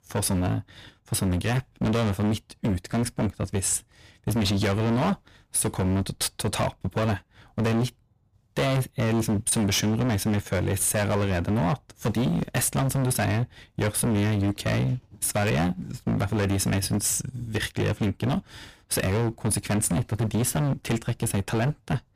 for, sånne, for sånne grep. Men da er i hvert fall mitt utgangspunkt at hvis, hvis vi ikke gjør det nå så kommer man til, til, til å tape på det. Og det er litt det er liksom som bekymrer meg, som jeg føler jeg ser allerede nå, at fordi Estland, som du sier, gjør så mye, UK, Sverige, i hvert fall det er de som jeg syns virkelig er flinke nå, så er jo konsekvensen litt at det er de som tiltrekker seg talentet